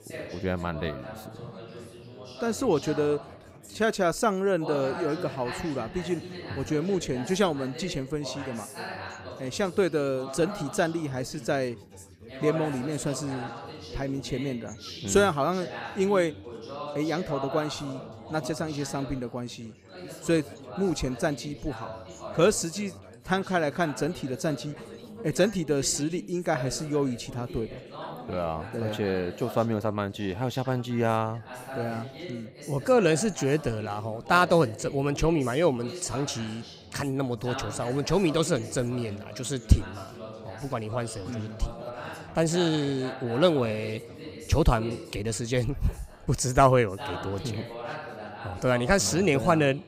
我觉得蛮累的、就，是嗯，但是我觉得。恰恰上任的有一个好处啦，毕竟我觉得目前、嗯、就像我们之前分析的嘛，哎、欸，相对的整体战力还是在联盟里面算是排名前面的、啊嗯。虽然好像因为哎、欸、羊头的关系，那加上一些伤病的关系，所以目前战绩不好。可是实际摊开来看，整体的战绩，哎、欸，整体的实力应该还是优于其他队吧？对啊对对，而且就算没有上半季，还有下半季啊。对啊，嗯，我个人是觉得啦，吼，大家都很正，我们球迷嘛，因为我们长期看那么多球赛，我们球迷都是很正面啊，就是挺嘛，哦、喔，不管你换谁，我就是挺嘛、嗯。但是我认为球团给的时间不知道会有给多久，哦、嗯喔，对啊，你看十年换